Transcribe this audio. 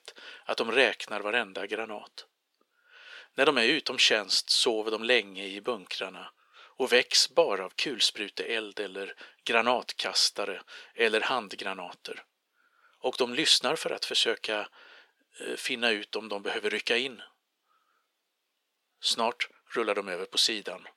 att de räknar varenda granat. När de är utom tjänst sover de länge i bunkrarna och väcks bara av kulspruteeld eller granatkastare eller handgranater. Och de lyssnar för att försöka finna ut om de behöver rycka in. Snart rullar de över på sidan